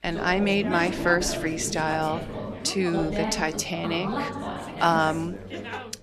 And I made my first freestyle to the Titanic. Um,